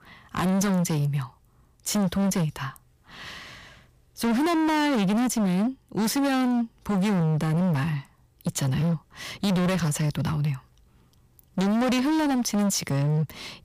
안정제이며 진통제이다. 좀 흔한 말이긴 하지만 웃으면 복이 온다는 말 있잖아요. 이 노래 가사에도 나오네요. 눈물이 흘러넘치는 지금